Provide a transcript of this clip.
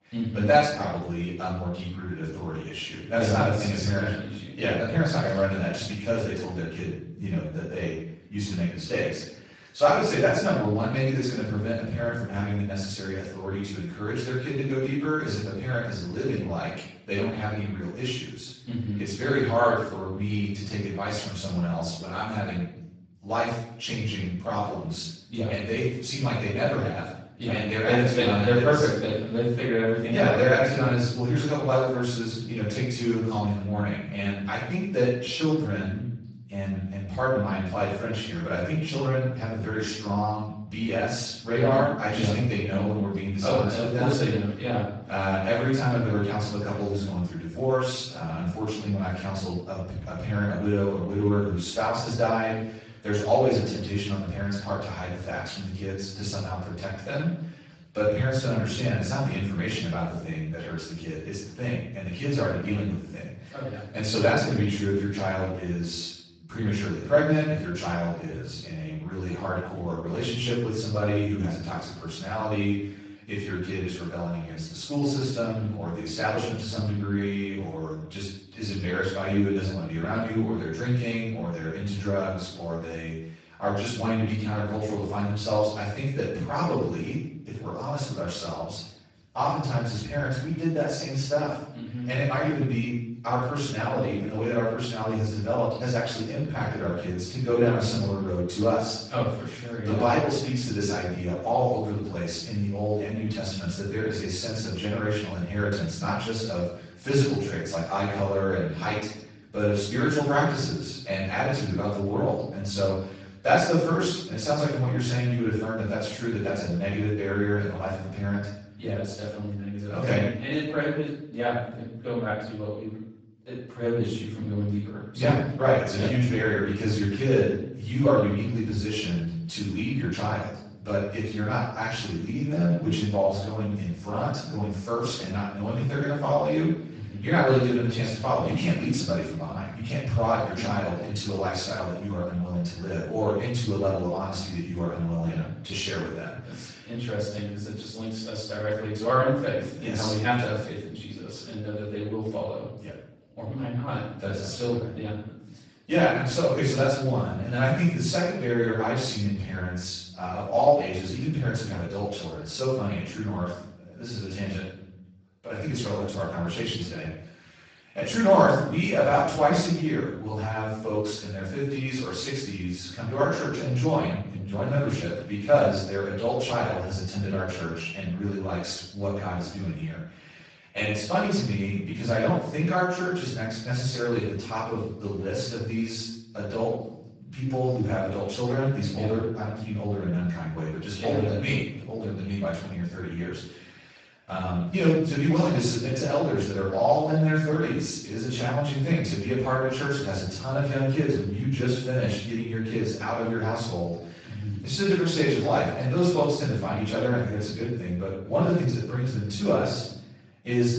but that's probably a more deep rooted authority issue. That's yeah, not that's a thing of parent issue. Yeah, yeah. The parent's not going to run into that just because they told their kid, you know, that they, used to make mistakes so i would say that's number one maybe that's going to prevent a parent from having the necessary authority to encourage their kid to go deeper is if a parent is living like they don't have any real issues mm-hmm. it's very hard for me to take advice from someone else when i'm having life changing problems yeah. and they f- seem like they never have yeah. and their they've, attitude they, on it they're is, perfect they've, they've figured everything yeah, out yeah their attitude on it is well here's a couple bible verses you know take two and call me in the morning and i think that children and, and pardon my implied French here, but I think children have a very strong BS radar. Mm-hmm. I just yeah. think they know when we're being dishonest oh, with them. Of course, they know. Yeah. Uh, every time I've ever counseled a couple who's going through divorce, uh, unfortunately, when I've counseled a, a parent, a widow or widower whose spouse has died, there's always a temptation on the parent's part to hide the facts from the kids to somehow protect them. But parents don't understand it's not the information about the thing that hurts the kid, it's the thing. And the kid's already dealing with the thing. Oh, yeah. And so that's going to be true if your child is. Prematurely pregnant, if your child is in a really hardcore relationship with somebody who has a toxic personality, if your kid is rebelling against the school system or the establishment to some degree, or just is embarrassed by you and doesn't want to be around you, or they're drinking, or they're into drugs, or they are just wanting to be countercultural to find themselves, I think that probably, if we're honest with ourselves, oftentimes as parents, we did that same stuff. Mm-hmm. And it might even be our personality and the way that our personality has developed has actually impacted our kids to go down a similar road to us. Oh, for sure. Yeah. The Bible speaks to this idea all over the place in the Old and New Testaments that there is a sense of generational inheritance, not just of physical traits like eye color and height, but of spiritual practices and attitude about the world. And so that's the first. And it sounds like from what you're saying, you would affirm that that's true, that that's a negative barrier in the life of a parent. Yeah, it's definitely negative. Okay. And, and it prohibits, yeah, going back to what we've, it prohibits you from going deeper. So, yeah, right. It's a yeah. huge barrier because your kid, you are uniquely positioned to lead your child. But if you're not actually leading them, which involves going in front, going first, and not knowing if they're going to follow you, mm-hmm. you're not really giving them a chance to follow. You can't lead somebody from behind. You can't prod your child into a lifestyle that you are unwilling to live or into a level of honesty that you are unwilling yeah. to share with them. It's interesting because it just links us directly to our own faith and yes. how we have to have faith in Jesus and know that they will follow. Yep. Or might not. But that's still right. Yeah, yeah. And so, okay. So that's one. And then I think the second barrier I've seen in parents uh, of all ages, even parents who have adult children, it's so funny. At True North, this is a tangent, but I think it's relevant to our conversation today. At True North, we about twice a year will have folks in their fifties or sixties come to our church and join and join membership because mm-hmm. their adult child has attended our church and really likes what God is doing here. And it's funny to me because I don't think our church is nex- necessarily at the top of the list of these adult people who have adult children. These older—I yeah. don't mean older in an unkind way, but just yeah, older yeah. than me. Older than me by twenty or thirty years. Um, you know, to be willing to submit to elders that are all in their thirties is a challenging thing. To be a part of a church that has a ton of young kids when you just finished getting your kids out of your household—it's mm-hmm. just a different stage of life. And those folks tend to find each other. And I think that's a good thing. But one of the things that brings them to us is